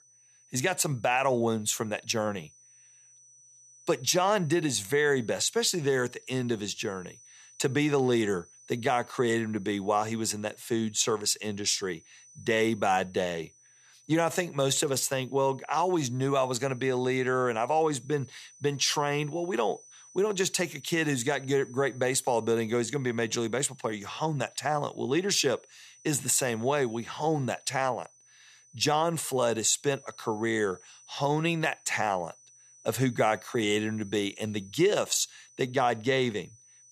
he's got some battle wounds from that journey. But John did his very best, especially there at the end of his journey, to be the leader that God created him to be. While he was in that food service industry, day by day, you know, I think most of us think, well, I always knew I was going to be a leader, and I've always been been trained. Well, we don't we don't just take a kid who's got good great baseball ability and go, he's going to be a major league baseball player. You hone that talent. Well, leadership is the same way. We hone that talent. John Flood has spent a career honing that talent. Of who God created him to be and the gifts that God gave him.